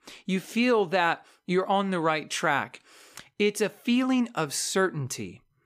you feel that you're on the right track. It's a feeling of certainty.